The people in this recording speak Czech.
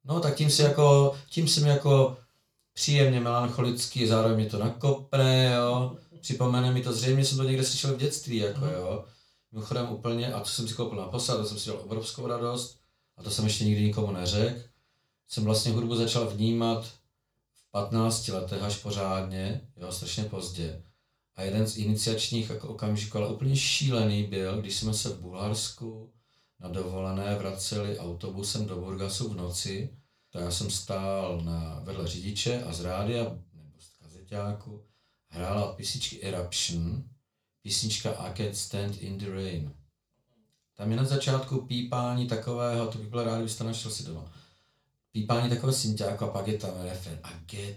No tak tím si jako, tím si jako příjemně melancholický, zároveň mě to nakopne, jo. Připomene mi to, zřejmě jsem to někde slyšel v dětství, jako uhum. jo. Mimochodem úplně, a co jsem si koupil na posad, to jsem si dělal obrovskou radost, a to jsem ještě nikdy nikomu neřekl. Jsem vlastně hudbu začal vnímat v 15 letech až pořádně, jo, strašně pozdě. A jeden z iniciačních jako okamžiků, ale úplně šílený byl, když jsme se v Bulharsku na dovolené vraceli autobusem do Burgasu v noci, to já jsem stál na, vedle řidiče a z rádia, nebo z kazetáku, hrála od písničky Eruption, písnička I Can't Stand in the Rain. Tam je na začátku pípání takového, to bych byl rád, kdybyste našel si doma, pípání takového syntiáku a pak je tam refren. I, I